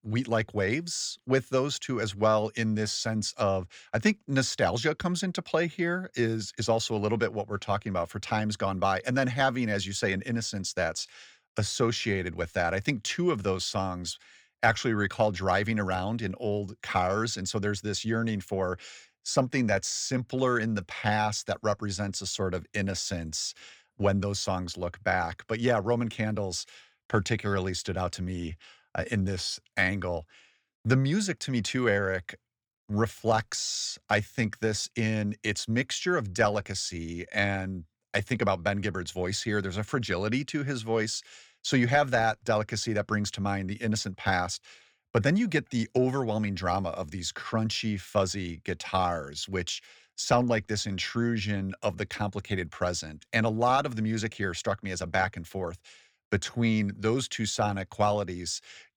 wheat like waves with those two as well. In this sense of, I think nostalgia comes into play here. is is also a little bit what we're talking about for times gone by, and then having, as you say, an innocence that's associated with that. I think two of those songs actually recall driving around in old cars, and so there's this yearning for something that's simpler in the past that represents a sort of innocence when those songs look back. But yeah, Roman candles. Particularly stood out to me uh, in this angle. The music to me, too, Eric, reflects, I think, this in its mixture of delicacy. And I think about Ben Gibbard's voice here, there's a fragility to his voice. So you have that delicacy that brings to mind the innocent past. But then you get the overwhelming drama of these crunchy, fuzzy guitars, which sound like this intrusion of the complicated present. And a lot of the music here struck me as a back and forth. Between those two sonic qualities.